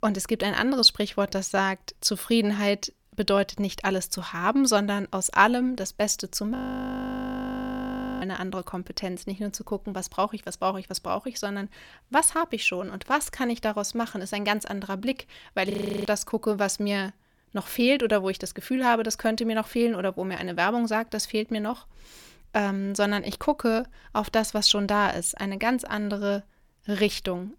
Und es gibt ein anderes Sprichwort, das sagt: Zufriedenheit bedeutet nicht alles zu haben, sondern aus allem das Beste zu machen. mal eine andere Kompetenz, nicht nur zu gucken, was brauche ich, was brauche ich, was brauche ich, sondern was habe ich schon und was kann ich daraus machen. Das ist ein ganz anderer Blick, weil ich das gucke, was mir noch fehlt oder wo ich das Gefühl habe, das könnte mir noch fehlen oder wo mir eine Werbung sagt, das fehlt mir noch, ähm, sondern ich gucke auf das, was schon da ist. Eine ganz andere Richtung,